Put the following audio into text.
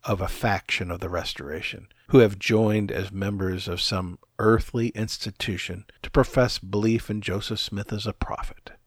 of a faction of the Restoration, who have joined as members of some earthly institution to profess belief in Joseph Smith as a prophet.